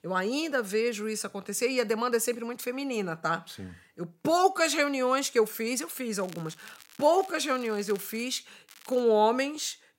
eu ainda vejo isso acontecer. E a demanda é sempre muito feminina, tá? Sim. Eu, poucas reuniões que eu fiz, eu fiz algumas. Poucas reuniões eu fiz com homens